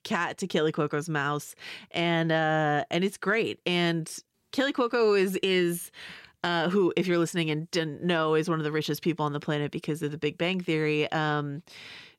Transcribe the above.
cat to kelly Cuoco's mouse and uh, and it's great and kelly Cuoco is is uh, who if you're listening and didn't know is one of the richest people on the planet because of the big bang theory um,